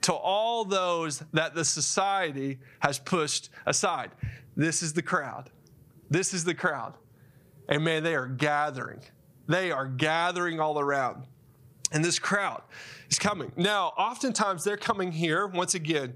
to all those that the society has pushed aside. This is the crowd. This is the crowd. Amen. They are gathering. They are gathering all around. And this crowd is coming. Now, oftentimes they're coming here, once again,